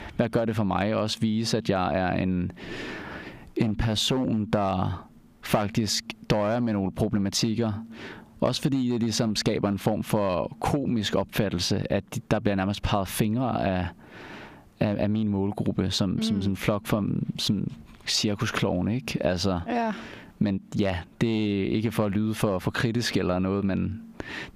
mm. hvad gør det for mig? Også vise, at jeg er en, en, person, der faktisk døjer med nogle problematikker. Også fordi det ligesom skaber en form for komisk opfattelse, at der bliver nærmest peget fingre af, af, af min målgruppe, som, mm. som sådan en flok for som ikke? Altså, ja. Men ja, det er ikke for at lyde for, for kritisk eller noget, men,